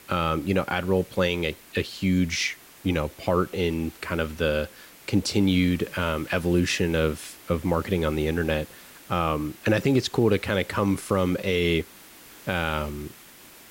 you know, AdRoll playing a, a huge, you know, part in kind of the continued um, evolution of, of marketing on the internet. Um, and I think it's cool to kind of come from a, um,